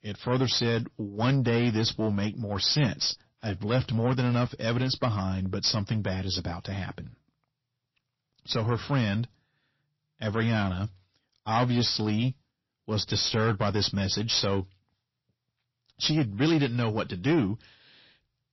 It further said, one day this will make more sense. I've left more than enough evidence behind, but something bad is about to happen. So her friend, Evriana, obviously was disturbed by this message. So she had really didn't know what to do,